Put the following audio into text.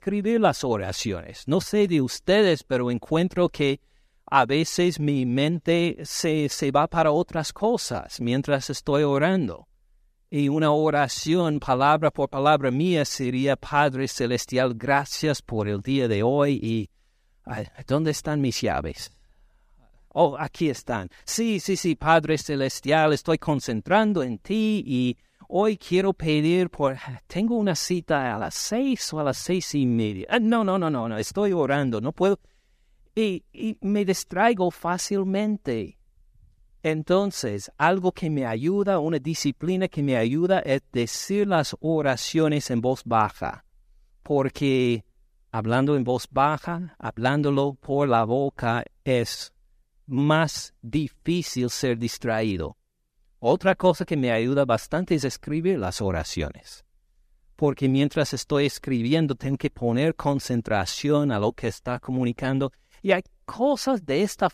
las oraciones. No sé de ustedes, pero encuentro que a veces mi mente se, se va para otras cosas mientras estoy orando. Y una oración palabra por palabra mía sería, Padre Celestial, gracias por el día de hoy y... Ay, ¿Dónde están mis llaves? Oh, aquí están. Sí, sí, sí, Padre Celestial, estoy concentrando en ti y hoy quiero pedir por... Tengo una cita a las seis o a las seis y media. No, no, no, no, no. estoy orando, no puedo... Y, y me distraigo fácilmente. Entonces, algo que me ayuda, una disciplina que me ayuda es decir las oraciones en voz baja, porque hablando en voz baja, hablándolo por la boca, es más difícil ser distraído. Otra cosa que me ayuda bastante es escribir las oraciones, porque mientras estoy escribiendo tengo que poner concentración a lo que está comunicando. Y hay cosas de esta